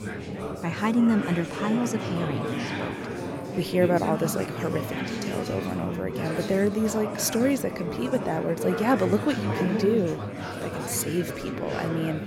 by hiding them under piles of herring in his boat. We hear about all this like horrific details over and over again, but there are these like stories that compete with that, where it's like, yeah, but look what you can do that can save people. I mean,